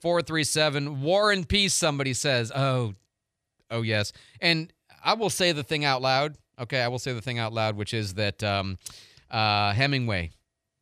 four three seven war and peace somebody says oh oh yes and i will say the thing out loud okay i will say the thing out loud which is that um, uh, hemingway